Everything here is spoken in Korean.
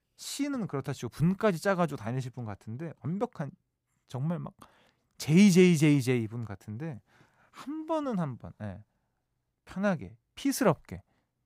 시는 그렇다치고 분까지 짜가지고 다니실 분 같은데 완벽한 정말 막 JJJJ분 이 같은데 한 번은 한 번. 네. 편하게 피스럽게,